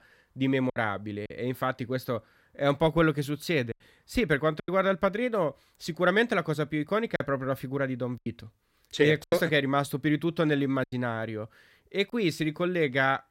di memorabile. E infatti, questo è un po' quello che succede. Sì, per quanto riguarda il padrino, sicuramente la cosa più iconica è proprio la figura di Don Vito certo. e è questo che è rimasto per di tutto nell'immaginario. E qui si ricollega